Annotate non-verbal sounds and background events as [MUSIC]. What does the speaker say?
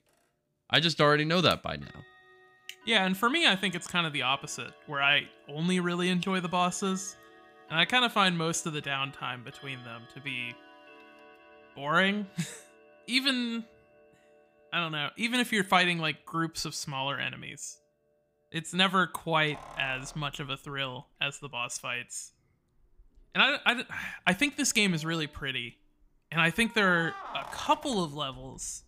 i just already know that by now yeah and for me i think it's kind of the opposite where i only really enjoy the bosses and i kind of find most of the downtime between them to be boring [LAUGHS] even I don't know even if you're fighting like groups of smaller enemies it's never quite as much of a thrill as the boss fights and I, I I think this game is really pretty and I think there are a couple of levels